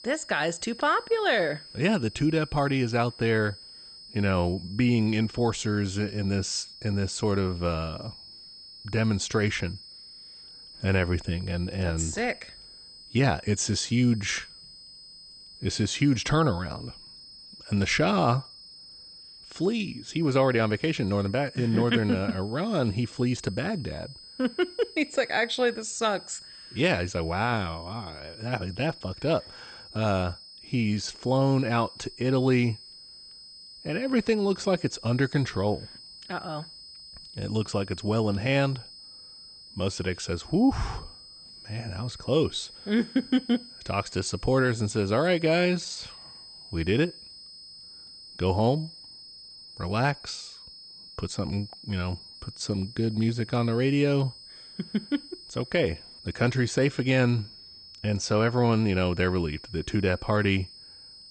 This guy's too popular. Yeah, the Tudeh Party is out there, you know, being enforcers in this in this sort of uh, demonstration and everything. And and That's sick. Yeah, it's this huge, it's this huge turnaround, and the Shah flees. He was already on vacation in northern, ba- in northern uh, Iran. He flees to Baghdad. he's like, actually, this sucks. Yeah, he's like, wow, wow that, that fucked up. uh He's flown out to Italy, and everything looks like it's under control. Uh oh, it looks like it's well in hand. Mosedek says, "Whew, man, that was close." Talks to supporters and says, "All right, guys, we did it. Go home, relax, put something, you know." Put some good music on the radio. it's okay. The country's safe again. And so everyone, you know, they're relieved. The two debt party,